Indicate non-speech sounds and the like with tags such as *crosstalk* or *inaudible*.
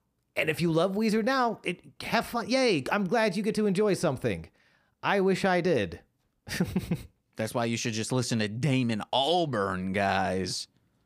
And if you love Weezer now, it have fun! Yay, I'm glad you get to enjoy something. I wish I did. *laughs* That's why you should just listen to Damon Auburn, guys.